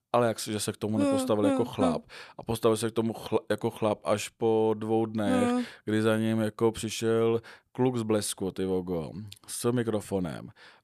ale jak, že se k tomu mm, nepostavil mm, jako mm. chlap. A postavil se k tomu chl- jako chlap až po dvou dnech, mm. kdy za ním jako přišel kluk z blesku, ty vogo, s mikrofonem.